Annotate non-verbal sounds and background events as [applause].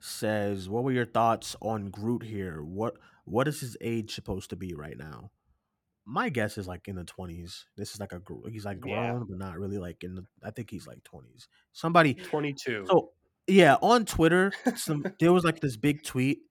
says, "What were your thoughts on Groot here? What what is his age supposed to be right now?" My guess is like in the 20s. This is like a he's like grown, yeah. but not really like in the I think he's like 20s. Somebody 22. Oh. So, yeah, on Twitter, some, [laughs] there was like this big tweet.